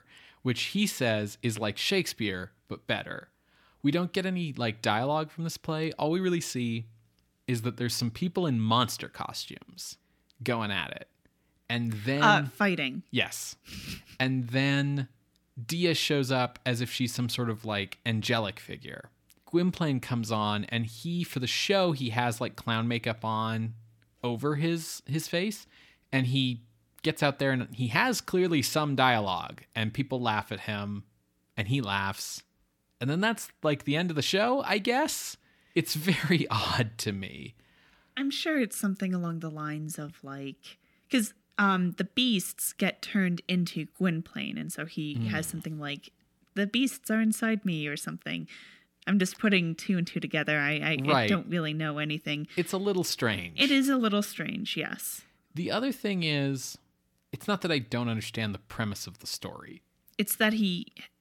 which he says is like Shakespeare, but better. We don't get any, like, dialogue from this play. All we really see. Is that there's some people in monster costumes going at it, and then uh, fighting. Yes, and then Dia shows up as if she's some sort of like angelic figure. Gwynplaine comes on, and he for the show he has like clown makeup on over his his face, and he gets out there and he has clearly some dialogue, and people laugh at him, and he laughs, and then that's like the end of the show, I guess. It's very odd to me. I'm sure it's something along the lines of like, because um, the beasts get turned into Gwynplaine. And so he mm. has something like, the beasts are inside me or something. I'm just putting two and two together. I, I, right. I don't really know anything. It's a little strange. It is a little strange, yes. The other thing is, it's not that I don't understand the premise of the story, it's that he